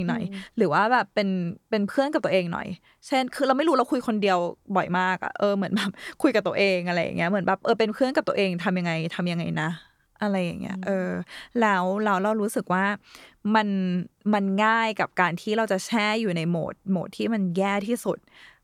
หน่อยหรือว่าแบบเป็นเป็นเพื่อนกับตัวเองหน่อยเช่นคือเราไม่รู้เราคุยคนเดียวบ่อยมากอ่ะเออเหมือนแบบคุยกับตัวเองอะไรเงี้ยเหมือนแบบเออเป็นเพื่อนกับตัวเองทํายังไงทํายังไงนะอะไรอย่างเงี้ยเออแล้วเราเรารู้สึกว่ามันมันง่ายกับการที่เราจะแช่อยู่ในโหมดโหมดที่มันแย่ที่สุด